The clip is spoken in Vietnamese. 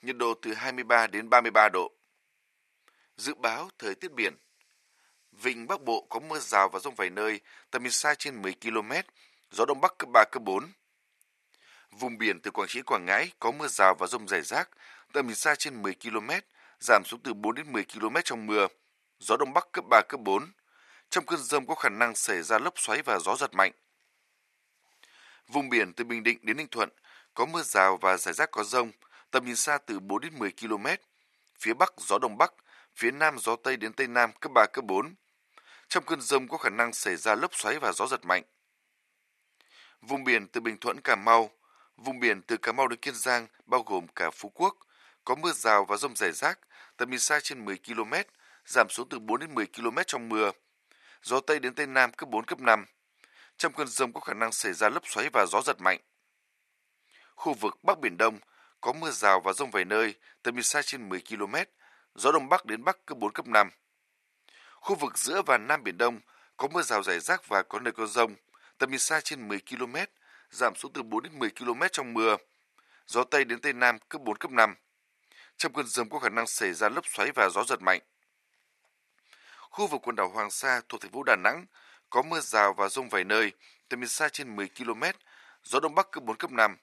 nhiệt độ từ 23 đến 33 độ. Dự báo thời tiết biển Vịnh Bắc Bộ có mưa rào và rông vài nơi, tầm nhìn xa trên 10 km, gió Đông Bắc cấp 3, cấp 4 vùng biển từ Quảng Trị Quảng Ngãi có mưa rào và rông rải rác, tầm nhìn xa trên 10 km, giảm xuống từ 4 đến 10 km trong mưa. Gió đông bắc cấp 3 cấp 4. Trong cơn rông có khả năng xảy ra lốc xoáy và gió giật mạnh. Vùng biển từ Bình Định đến Ninh Thuận có mưa rào và rải rác có rông, tầm nhìn xa từ 4 đến 10 km. Phía bắc gió đông bắc, phía nam gió tây đến tây nam cấp 3 cấp 4. Trong cơn rông có khả năng xảy ra lốc xoáy và gió giật mạnh. Vùng biển từ Bình Thuận Cà Mau vùng biển từ cà mau đến kiên giang bao gồm cả phú quốc có mưa rào và rông rải rác tầm nhìn xa trên 10 km giảm xuống từ 4 đến 10 km trong mưa gió tây đến tây nam cấp 4 cấp 5 trong cơn rông có khả năng xảy ra lấp xoáy và gió giật mạnh khu vực bắc biển đông có mưa rào và rông vài nơi tầm nhìn xa trên 10 km gió đông bắc đến bắc cấp 4 cấp 5 khu vực giữa và nam biển đông có mưa rào rải rác và có nơi có rông tầm nhìn xa trên 10 km giảm xuống từ 4 đến 10 km trong mưa. Gió Tây đến Tây Nam cấp 4, cấp 5. Trong cơn giấm có khả năng xảy ra lốc xoáy và gió giật mạnh. Khu vực quần đảo Hoàng Sa thuộc thành phố Đà Nẵng có mưa rào và rông vài nơi, tầm nhìn xa trên 10 km, gió Đông Bắc cấp 4, cấp 5.